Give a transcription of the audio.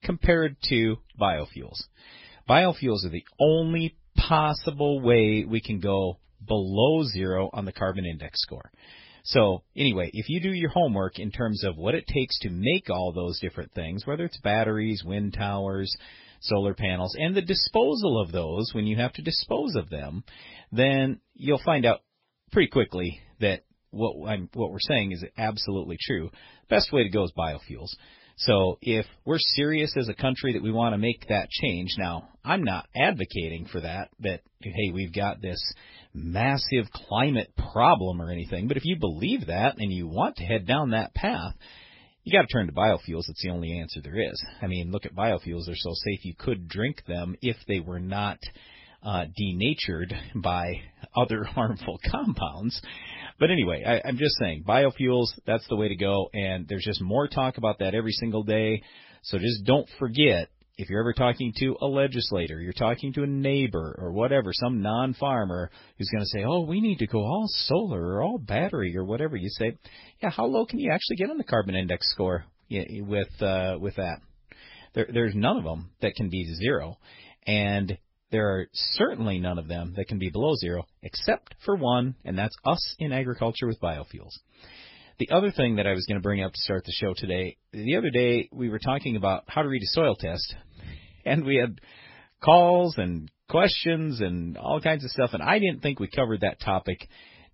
compared to biofuels. Biofuels are the only possible way we can go below zero on the carbon index score. So, anyway, if you do your homework in terms of what it takes to make all those different things, whether it's batteries, wind towers, solar panels, and the disposal of those when you have to dispose of them, then you'll find out pretty quickly that. What I'm, what we're saying is absolutely true. Best way to go is biofuels. So if we're serious as a country that we want to make that change, now I'm not advocating for that. That hey we've got this massive climate problem or anything. But if you believe that and you want to head down that path, you got to turn to biofuels. It's the only answer there is. I mean, look at biofuels; they're so safe you could drink them if they were not. Uh, denatured by other harmful compounds, but anyway, I, I'm just saying, biofuels—that's the way to go. And there's just more talk about that every single day. So just don't forget—if you're ever talking to a legislator, you're talking to a neighbor, or whatever, some non-farmer who's going to say, "Oh, we need to go all solar or all battery or whatever." You say, "Yeah, how low can you actually get on the carbon index score with uh, with that?" There, there's none of them that can be zero, and There are certainly none of them that can be below zero, except for one, and that's us in agriculture with biofuels. The other thing that I was going to bring up to start the show today the other day we were talking about how to read a soil test, and we had calls and questions and all kinds of stuff. And I didn't think we covered that topic